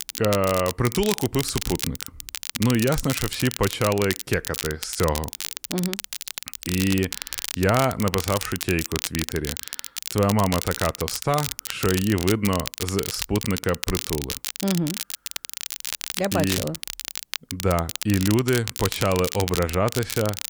Притула купив супутник. Ну, ясно, що всі почали кекати з цього. Угу. І я написав шутейку у Твіттері: Твоя мама така товста, що її видно з спутника притуле. Угу. Я бачила. Так. І, да, і люди почали ображатися